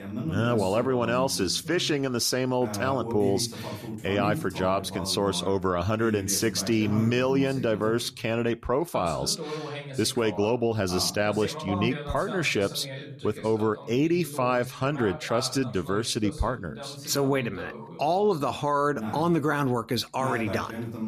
uh, while everyone else is fishing in the same old talent pools ai for jobs can source over 160 million diverse candidate profiles this way, Global has established unique partnerships with over 8,500 trusted diversity partners. So wait a minute. All of the hard on the ground work is already done.